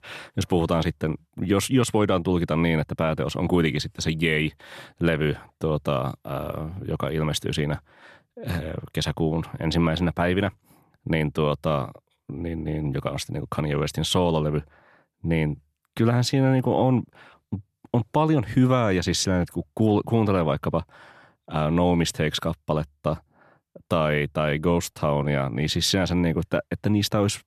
jos puhutaan sitten, jos, jos voidaan tulkita niin, että päätös on kuitenkin sitten se j levy tuota, äh, joka ilmestyy siinä äh, kesäkuun ensimmäisenä päivinä, niin, tuota, niin, niin, joka on sitten niin kuin Kanye Westin soololevy, niin kyllähän siinä niin kuin on on paljon hyvää ja siis että kun kuuntelee vaikkapa No Mistakes-kappaletta tai, tai Ghost Townia, niin siis sinänsä niin kuin, että, että niistä olisi